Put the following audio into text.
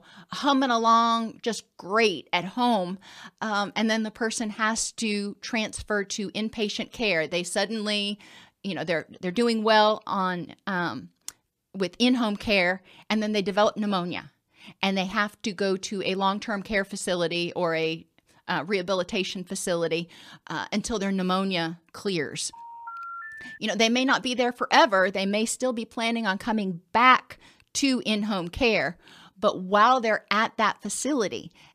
humming along just great at home, um, and then the person has to transfer to inpatient care. They suddenly, you know, they're they're doing well on um, with in home care, and then they develop pneumonia. And they have to go to a long term care facility or a uh, rehabilitation facility uh, until their pneumonia clears. You know, they may not be there forever, they may still be planning on coming back to in home care. But while they're at that facility,